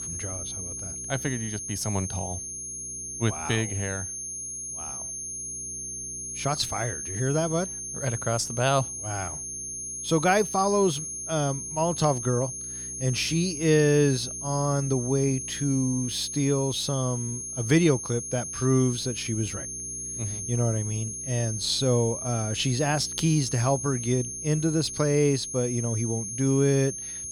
from Jaws. How about that? I figured you'd just be someone tall, with wow. big hair. Wow. Shots fired! you hear that, Bud? Right across the bow. Wow. So, guy follows um, Molotov girl, and she is on the way to steal some a video clip that proves that she was right. Mm-hmm. you know what i mean and so uh she's asked keys to help her get into this place but you know he won't do it